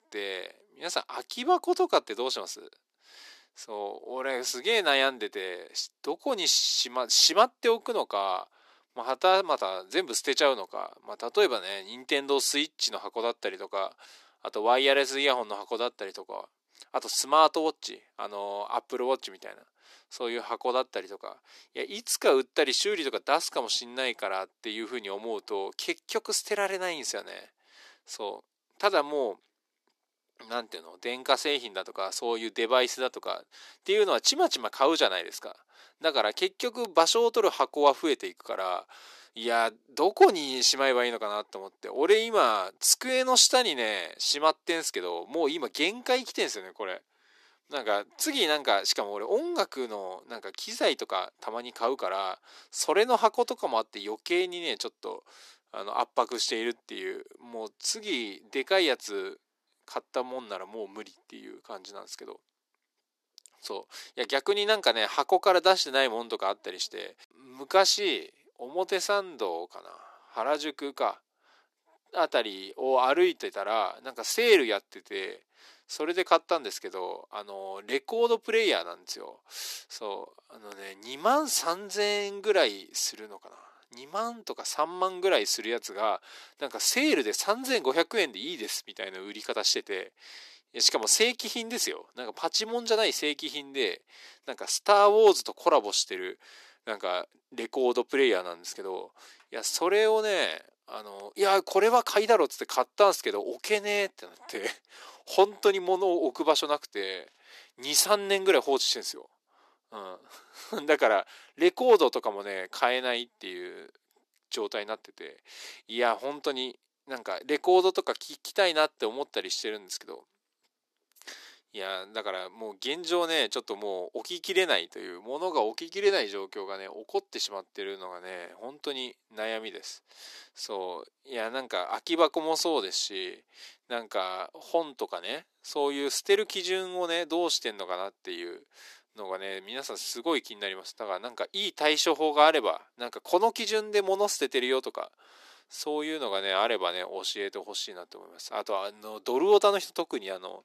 て、皆さん空き箱とかってどうしますそう、俺すげえ悩んでて、どこにしま、しまっておくのか、ま、はたまた全部捨てちゃうのか、ま、例えばね、ニンテンドースイッチの箱だったりとか、あとワイヤレスイヤホンの箱だったりとか、あとスマートウォッチ、あの、アップルウォッチみたいな。そういう箱だったりとか。いや、いつか売ったり修理とか出すかもしんないからっていう風に思うと、結局捨てられないんですよね。そう。ただもう、なんていうの、電化製品だとか、そういうデバイスだとかっていうのはちまちま買うじゃないですか。だから結局場所を取る箱は増えていくから、いや、どこにしまえばいいのかなと思って。俺今、机の下にね、しまってんすけど、もう今限界来てんすよね、これ。なんか次なんかしかも俺音楽のなんか機材とかたまに買うからそれの箱とかもあって余計にねちょっとあの圧迫しているっていうもう次でかいやつ買ったもんならもう無理っていう感じなんですけどそういや逆になんかね箱から出してないもんとかあったりして昔表参道かな原宿かあたりを歩いてたらなんかセールやっててそれで買ったんですけど、あの、レコードプレイヤーなんですよ。そう。あのね、2万3000円ぐらいするのかな。2万とか3万ぐらいするやつが、なんかセールで3500円でいいです、みたいな売り方してて。しかも正規品ですよ。なんかパチモンじゃない正規品で、なんかスターウォーズとコラボしてる、なんか、レコードプレイヤーなんですけど、いや、それをね、あの、いやー、これは買いだろってって買ったんですけど、置けねえってなって、本当に物を置く場所なくて、2、3年ぐらい放置してるんですよ。うん。だから、レコードとかもね、買えないっていう状態になってて、いや、本当になんか、レコードとか聞きたいなって思ったりしてるんですけど、いや、だからもう現状ね、ちょっともう置ききれないという、物が置ききれない状況がね、起こってしまってるのがね、本当に悩みです。そう。いや、なんか、空き箱もそうですし、なんか、本とかね、そういう捨てる基準をね、どうしてんのかなっていうのがね、皆さんすごい気になります。だから、なんか、いい対処法があれば、なんか、この基準で物捨ててるよとか、そういうのがね、あればね、教えてほしいなと思います。あと、あの、ドルオタの人、特にあの